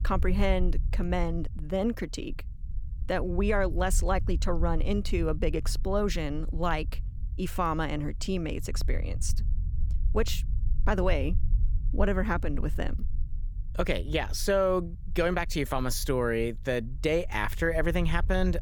comprehend, commend, then critique, that we are less likely to run into a big explosion like Ifama and her teammates experienced, which, by the way, Whatever happened with them? Okay, yeah. So, going back to your Fama story, the day after everything happened,